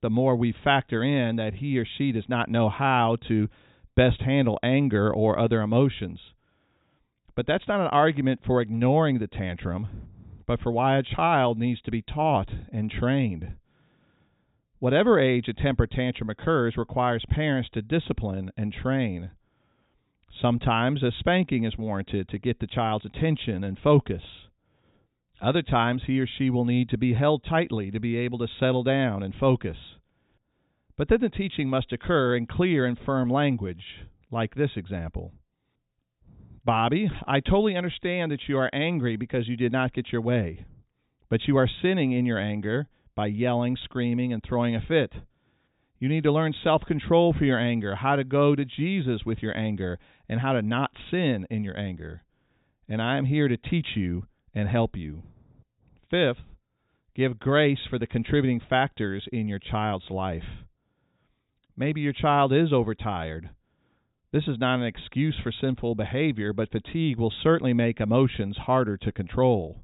the more we factor in that he or she does not know how to best handle anger or other emotions. But that's not an argument for ignoring the tantrum, but for why a child needs to be taught and trained. Whatever age a temper tantrum occurs requires parents to discipline and train. Sometimes a spanking is warranted to get the child's attention and focus. Other times he or she will need to be held tightly to be able to settle down and focus. But then the teaching must occur in clear and firm language, like this example. Bobby, I totally understand that you are angry because you did not get your way, but you are sinning in your anger by yelling, screaming, and throwing a fit. You need to learn self-control for your anger, how to go to Jesus with your anger, and how to not sin in your anger. And I am here to teach you and help you. Fifth, give grace for the contributing factors in your child's life. Maybe your child is overtired. This is not an excuse for sinful behavior, but fatigue will certainly make emotions harder to control.